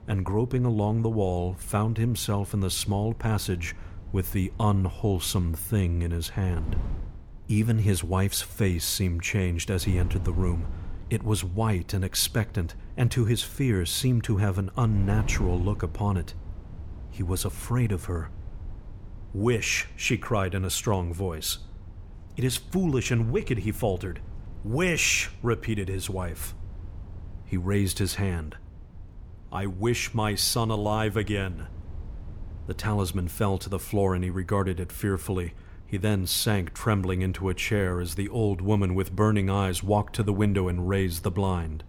and groping along the wall, found himself in the small passage with the unwholesome thing in his hand. Even his wife's face seemed changed as he entered the room. It was white and expectant, and to his fear seemed to have an unnatural look upon it. He was afraid of her. Wish, she cried in a strong voice. It is foolish and wicked, he faltered. Wish, repeated his wife. He raised his hand. I wish my son alive again. The talisman fell to the floor and he regarded it fearfully. He then sank trembling into a chair as the old woman with burning eyes walked to the window and raised the blind.